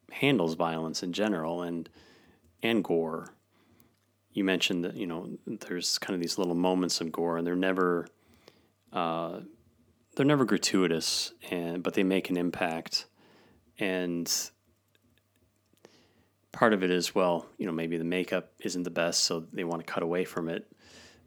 handles violence in general and and gore. You mentioned that you know there's kind of these little moments of gore, and they're never uh, they're never gratuitous, and but they make an impact. And part of it is well, you know, maybe the makeup isn't the best, so they want to cut away from it